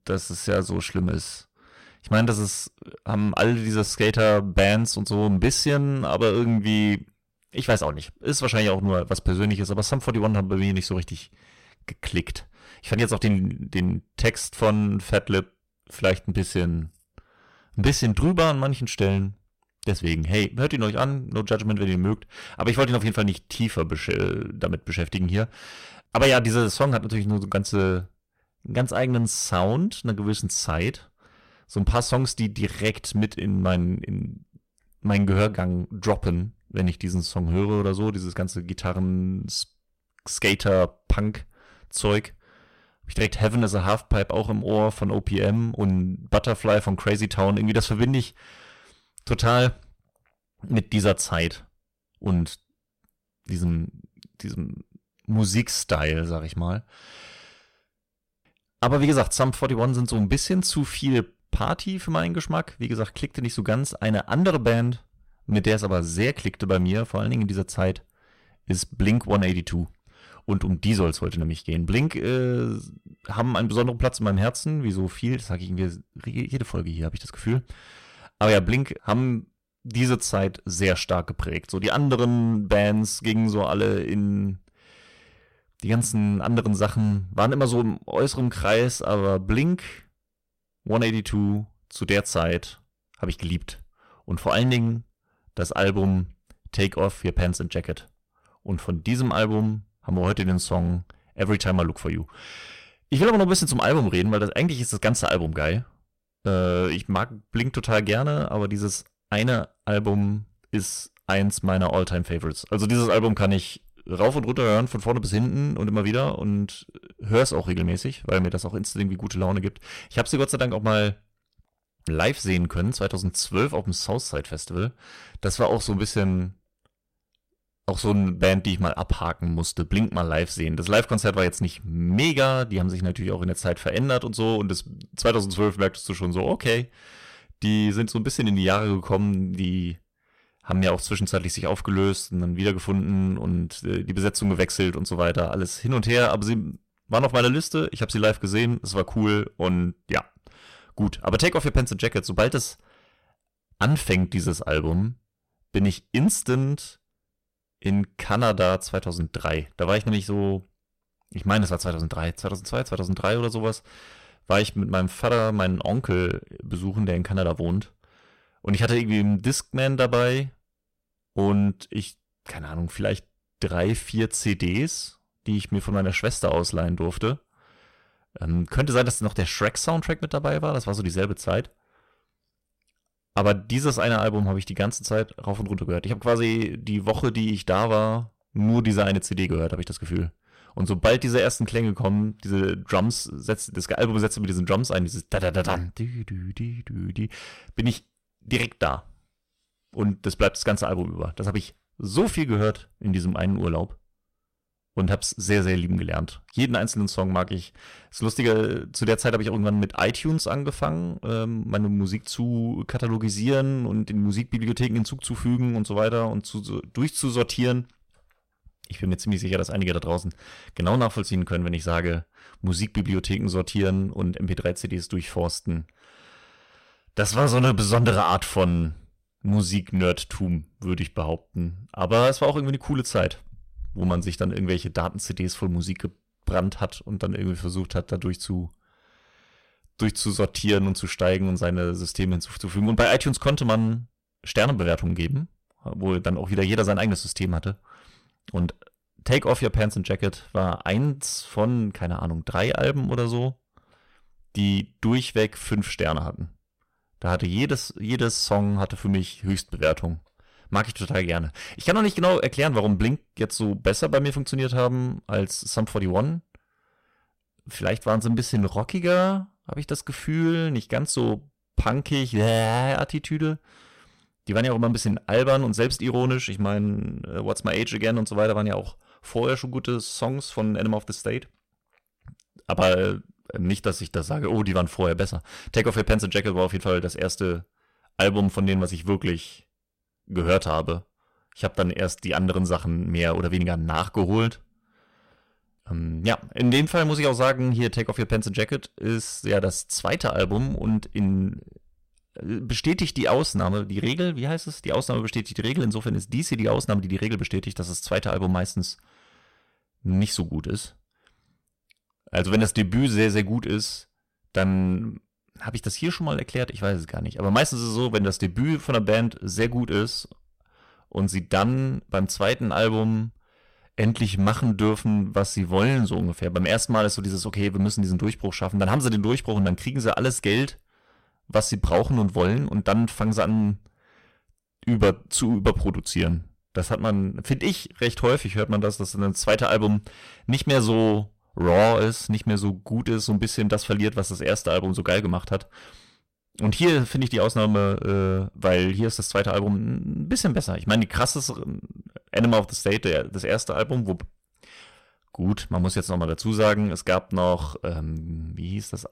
dass es ja so schlimm ist. Ich meine, das ist, haben all diese Skater-Bands und so ein bisschen, aber irgendwie, ich weiß auch nicht. Ist wahrscheinlich auch nur was persönliches, aber Sum41 haben bei mir nicht so richtig geklickt. Ich fand jetzt auch den, den Text von Fatlip vielleicht ein bisschen, ein bisschen drüber an manchen Stellen. Deswegen, hey, hört ihn euch an. No Judgment, wenn ihr mögt. Aber ich wollte ihn auf jeden Fall nicht tiefer besch- damit beschäftigen hier. Aber ja, dieser Song hat natürlich so einen ganz eigenen Sound, einer gewissen Zeit. So ein paar Songs, die direkt mit in, mein, in meinen Gehörgang droppen, wenn ich diesen Song höre oder so. Dieses ganze Gitarren-Skater-Punk-Zeug. Ich direkt Heaven is a Halfpipe auch im Ohr von OPM und Butterfly von Crazy Town. Irgendwie das verbinde ich total mit dieser Zeit und diesem, diesem Musikstyle, sag ich mal. Aber wie gesagt, Some 41 sind so ein bisschen zu viel Party für meinen Geschmack. Wie gesagt, klickte nicht so ganz. Eine andere Band, mit der es aber sehr klickte bei mir, vor allen Dingen in dieser Zeit, ist Blink 182. Und um die soll es heute nämlich gehen. Blink äh, haben einen besonderen Platz in meinem Herzen, wie so viel, das sage ich mir jede Folge hier, habe ich das Gefühl. Aber ja, Blink haben diese Zeit sehr stark geprägt. So die anderen Bands gingen so alle in die ganzen anderen Sachen, waren immer so im äußeren Kreis. Aber Blink, 182, zu der Zeit, habe ich geliebt. Und vor allen Dingen das Album Take Off Your Pants and Jacket. Und von diesem Album haben wir heute den Song Every Time I Look for You. Ich will aber noch ein bisschen zum Album reden, weil das eigentlich ist das ganze Album geil. Äh, ich mag Blink total gerne, aber dieses eine Album ist eins meiner all time favorites. Also dieses Album kann ich rauf und runter hören von vorne bis hinten und immer wieder und höre es auch regelmäßig, weil mir das auch insgesamt wie gute Laune gibt. Ich habe sie Gott sei Dank auch mal live sehen können 2012 auf dem Southside Festival. Das war auch so ein bisschen auch so eine Band, die ich mal abhaken musste. Blink mal live sehen. Das Live-Konzert war jetzt nicht mega. Die haben sich natürlich auch in der Zeit verändert und so. Und das 2012 merktest du schon so, okay, die sind so ein bisschen in die Jahre gekommen. Die haben ja auch zwischenzeitlich sich aufgelöst und dann wiedergefunden und die Besetzung gewechselt und so weiter. Alles hin und her. Aber sie waren auf meiner Liste. Ich habe sie live gesehen. Es war cool. Und ja, gut. Aber Take Off Your Pants and Jackets, sobald es anfängt, dieses Album, bin ich instant in Kanada 2003. Da war ich nämlich so, ich meine, es war 2003, 2002, 2003 oder sowas, war ich mit meinem Vater, meinem Onkel besuchen, der in Kanada wohnt. Und ich hatte irgendwie einen Discman dabei und ich, keine Ahnung, vielleicht drei, vier CDs, die ich mir von meiner Schwester ausleihen durfte. Ähm, könnte sein, dass noch der Shrek-Soundtrack mit dabei war, das war so dieselbe Zeit. Aber dieses eine Album habe ich die ganze Zeit rauf und runter gehört. Ich habe quasi die Woche, die ich da war, nur diese eine CD gehört, habe ich das Gefühl. Und sobald diese ersten Klänge kommen, diese Drums, das Album setzt mit diesen Drums ein, dieses da da da bin ich direkt da. Und das bleibt das ganze Album über. Das habe ich so viel gehört in diesem einen Urlaub und hab's sehr sehr lieben gelernt. Jeden einzelnen Song mag ich. Das lustige, zu der Zeit habe ich auch irgendwann mit iTunes angefangen, ähm, meine Musik zu katalogisieren und in Musikbibliotheken hinzuzufügen und so weiter und zu so, durchzusortieren. Ich bin mir ziemlich sicher, dass einige da draußen genau nachvollziehen können, wenn ich sage, Musikbibliotheken sortieren und MP3 CDs durchforsten. Das war so eine besondere Art von Musiknerdtum, würde ich behaupten, aber es war auch irgendwie eine coole Zeit wo man sich dann irgendwelche Daten CDs voll Musik gebrannt hat und dann irgendwie versucht hat, dadurch zu durchzusortieren und zu steigen und seine Systeme hinzuzufügen. Und bei iTunes konnte man Sternebewertungen geben, wo dann auch wieder jeder sein eigenes System hatte. Und "Take Off Your Pants and Jacket" war eins von keine Ahnung drei Alben oder so, die durchweg fünf Sterne hatten. Da hatte jedes jedes Song hatte für mich Höchstbewertung. Mag ich total gerne. Ich kann noch nicht genau erklären, warum Blink jetzt so besser bei mir funktioniert haben als Some41. Vielleicht waren sie ein bisschen rockiger, habe ich das Gefühl. Nicht ganz so punkig, äh, Attitüde. Die waren ja auch immer ein bisschen albern und selbstironisch. Ich meine, uh, What's My Age Again und so weiter waren ja auch vorher schon gute Songs von Animal of the State. Aber äh, nicht, dass ich das sage, oh, die waren vorher besser. Take Off Your Pants and Jacket war auf jeden Fall das erste Album von denen, was ich wirklich gehört habe. Ich habe dann erst die anderen Sachen mehr oder weniger nachgeholt. Ähm, ja, in dem Fall muss ich auch sagen, hier Take Off Your Pants and Jacket ist ja das zweite Album und in bestätigt die Ausnahme, die Regel, wie heißt es? Die Ausnahme bestätigt die Regel. Insofern ist dies hier die Ausnahme, die die Regel bestätigt, dass das zweite Album meistens nicht so gut ist. Also wenn das Debüt sehr, sehr gut ist, dann habe ich das hier schon mal erklärt? Ich weiß es gar nicht. Aber meistens ist es so, wenn das Debüt von der Band sehr gut ist und sie dann beim zweiten Album endlich machen dürfen, was sie wollen, so ungefähr. Beim ersten Mal ist so dieses: Okay, wir müssen diesen Durchbruch schaffen. Dann haben sie den Durchbruch und dann kriegen sie alles Geld, was sie brauchen und wollen. Und dann fangen sie an, über zu überproduzieren. Das hat man, finde ich, recht häufig hört man das, dass in einem das zweiten Album nicht mehr so Raw ist, nicht mehr so gut ist, so ein bisschen das verliert, was das erste Album so geil gemacht hat. Und hier finde ich die Ausnahme, äh, weil hier ist das zweite Album ein bisschen besser. Ich meine, die krasseste äh, Animal of the State, der, das erste Album, wo. Gut, man muss jetzt nochmal dazu sagen, es gab noch, ähm, wie hieß das